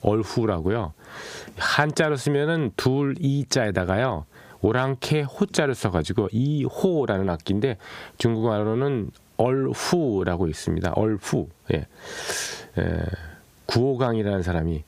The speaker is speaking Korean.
얼후라고요 한자로 쓰면은 둘이 자에다가요 오랑캐 호 자를 써가지고 이호라는 악기인데 중국어로는 얼후라고 있습니다 얼후 예. 예. 구호강이라는 사람이